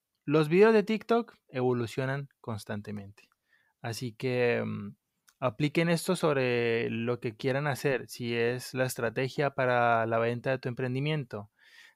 los videos de TikTok evolucionan constantemente. Así que um, apliquen esto sobre lo que quieran hacer. Si es la estrategia para la venta de tu emprendimiento,